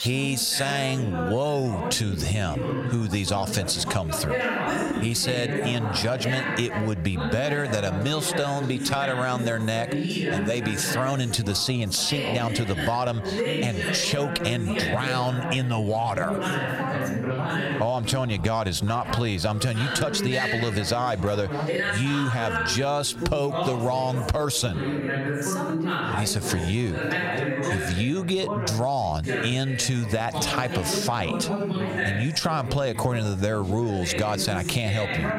He sang, woe to them who these offenses come through. He said, In judgment, it would be better that a millstone be tied around their neck and they be thrown into the sea and sink down to the bottom and choke and drown in the water. Oh, I'm telling you, God is not pleased. I'm telling you, you touch the apple of His eye, brother. You have just poked the wrong person. But He said, "For you, if you get drawn into that type of fight, and you try and play according to their rules, God said, I can't help you.